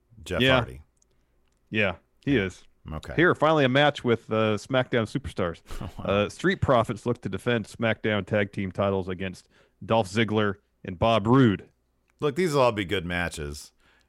Jeff yeah. Hardy. Yeah, he is okay here finally a match with uh, smackdown superstars oh, wow. uh, street profits look to defend smackdown tag team titles against dolph ziggler and bob rood look these will all be good matches